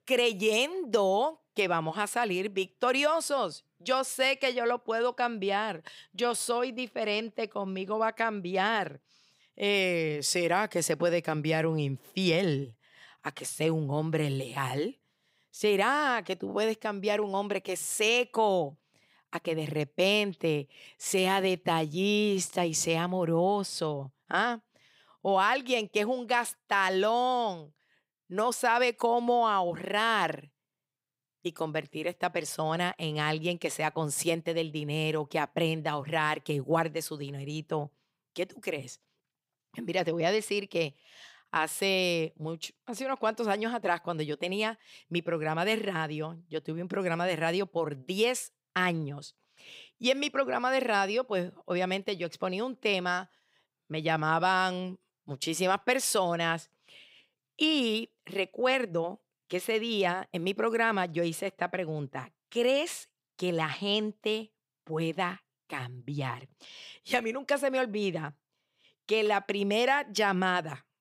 creyendo que vamos a salir victoriosos. Yo sé que yo lo puedo cambiar. Yo soy diferente. Conmigo va a cambiar. Eh, ¿Será que se puede cambiar un infiel a que sea un hombre leal? ¿Será que tú puedes cambiar un hombre que es seco? a que de repente sea detallista y sea amoroso, ¿ah? O alguien que es un gastalón, no sabe cómo ahorrar y convertir a esta persona en alguien que sea consciente del dinero, que aprenda a ahorrar, que guarde su dinerito, ¿qué tú crees? Mira, te voy a decir que hace mucho hace unos cuantos años atrás cuando yo tenía mi programa de radio, yo tuve un programa de radio por 10 años. Y en mi programa de radio, pues obviamente yo exponía un tema, me llamaban muchísimas personas y recuerdo que ese día en mi programa yo hice esta pregunta, ¿crees que la gente pueda cambiar? Y a mí nunca se me olvida que la primera llamada